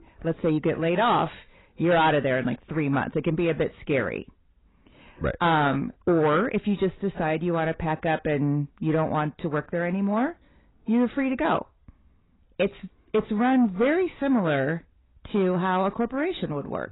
Let's say you get laid off, you're out of there in like three months. It can be a bit scary. Right. Um, or if you just decide you want to pack up and you don't want to work there anymore, you're free to go. It's it's run very similar. To how a corporation would